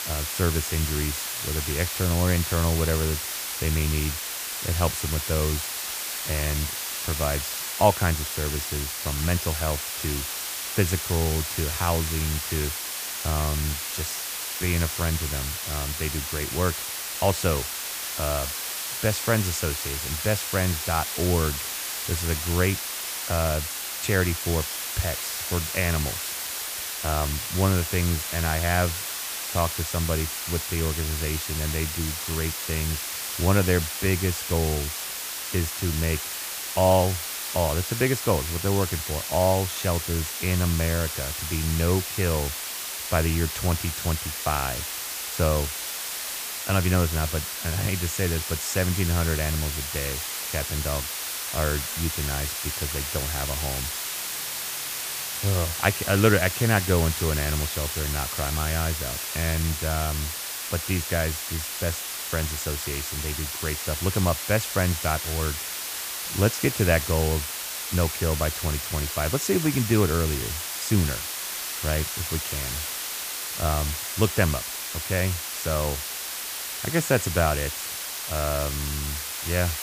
service injuries whether it be external or internal whatever they may need it helps them with those and provides all kinds of services from mental health to Physical to housing to um, just being a friend to them. Um, they do great work. Also, uh, Best Friends Association, bestfriends.org. This is a great uh, charity for pets, for animals. Um, one of the things, and I have talked to somebody with the organization and they do great things. One of their biggest goals is to make all Oh, that's the biggest goal, is what they're working for all shelters in America to be no kill by the year 2025. So, I don't know if you know this or not, but and I hate to say this, but 1,700 animals a day cats and dogs are euthanized because they don't have a home. I, can, I literally I cannot go into an animal shelter and not cry my eyes out. And, um, but these guys, these best friends association, they do great stuff. Look them up bestfriends.org. Let's get to that goal of no kill by 2025. Let's see if we can do it earlier, sooner, right? If we can. Um, look them up, okay? So I guess that's about it. Um, yeah.